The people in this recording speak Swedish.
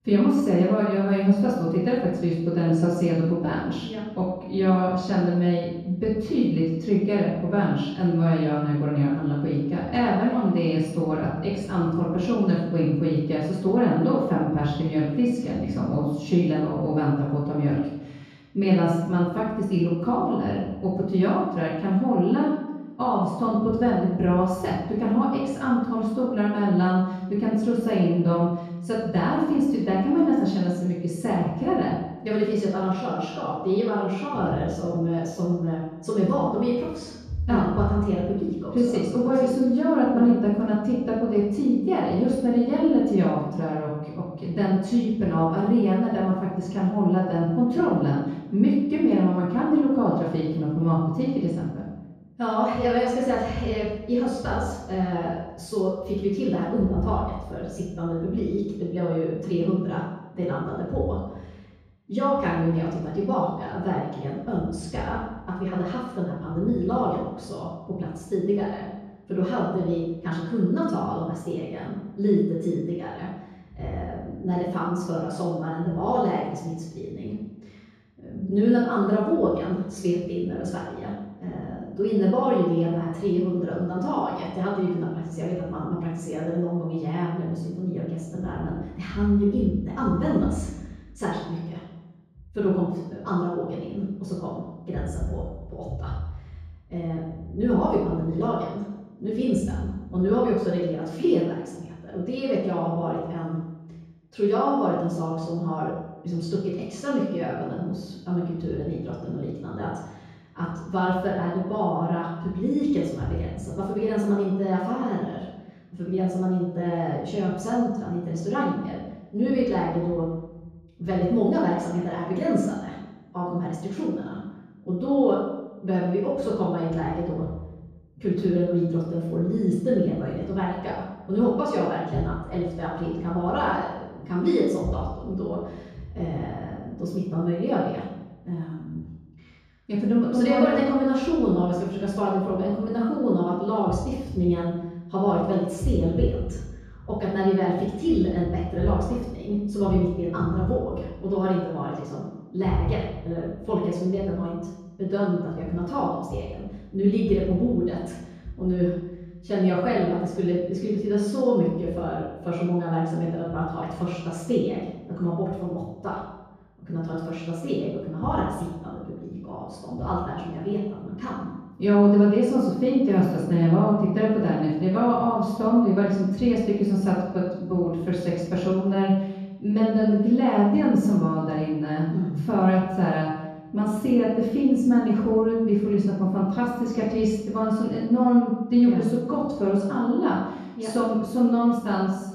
För jag, måste säga, jag, var, jag var i höstas då och tittade faktiskt just på Dennis Auscedo på Berns yeah. och jag kände mig betydligt tryggare på Berns än vad jag gör när jag går ner och handlar på ICA. Även om det står att x antal personer får gå in på ICA så står det ändå fem pers vid mjölkdisken liksom, och kylen och, och väntar på att ta mjölk, medan man faktiskt i lokaler och på teatrar kan hålla avstånd på ett väldigt bra sätt. Du kan ha x antal stolar mellan, du kan slussa in dem. Så att där, finns det, där kan man ju nästan känna sig mycket säkrare. Ja, men det finns ju ett arrangörskap. Det är ju arrangörer som, som, som är vana. De är ju proffs ja. på att hantera publik också. Precis. Och vad Absolut. är det som gör att man inte har kunnat titta på det tidigare? Just när det gäller teatrar och, och den typen av arenor där man faktiskt kan hålla den kontrollen mycket mer än vad man kan i lokaltrafiken och på matbutiker till exempel. Ja, jag ska säga att i höstas så fick vi till det här undantaget för sittande publik. Det blev ju 300 det landade på. Jag kan ju när jag tittar tillbaka verkligen önska att vi hade haft den här pandemilagen också på plats tidigare. För då hade vi kanske kunnat ta de här stegen lite tidigare. När det fanns förra sommaren, det var lägre smittspridning. Nu när andra vågen svepte in över Sverige då innebar ju det att det här 300 undantaget, det hade ju kunnat praktisera. jag vet att man, man praktiserade det någon gång i Gävle med symfoniorkestern där, men det hann ju inte användas särskilt mycket. För då kom andra vågen in och så kom gränsen på, på åtta. Eh, nu har vi pandemilagen, nu finns den och nu har vi också reglerat fler verksamheter och det vet jag har varit en, tror jag har varit en sak som har Liksom stuckit extra mycket i ögonen hos ja, kulturen, idrotten och liknande. Att, att varför är det bara publiken som är begränsad? Varför begränsar man inte affärer? Varför begränsar man inte köpcentra, inte restauranger? Nu är vi i ett läge då väldigt många verksamheter är begränsade av de här restriktionerna. Och då behöver vi också komma i ett läge då kulturen och idrotten får lite mer möjlighet att verka. Och Nu hoppas jag verkligen att 11 april kan, vara, kan bli ett sådant datum då, eh, då smittan möjliggör det. Um, ja, för de, de så har Det har ju... varit en kombination av, jag ska försöka svara din fråga, en kombination av att lagstiftningen har varit väldigt stelbent och att när vi väl fick till en bättre lagstiftning så var vi mitt i en andra våg och då har det inte varit liksom, läge, eller Folkhälsomyndigheten har inte bedömt att vi har kunnat ta de stegen. Nu ligger det på bordet. Och Nu känner jag själv att det skulle, det skulle betyda så mycket för, för så många verksamheter att bara ta ett första steg. Att komma bort från åtta. Och kunna ta ett första steg och kunna ha det här sittande publik och avstånd. Och allt det här som jag vet att man kan. Ja, och det var det som var så fint i höstas när jag var och tittade på Danny. För det var avstånd, Det var liksom tre stycken som satt på ett bord för sex personer. Men den glädjen som var där inne mm. för att så här, man ser att det finns människor, vi får lyssna på en fantastisk artist. Det, var en sån enorm, det gjorde yeah. så gott för oss alla. Yeah. Som, som någonstans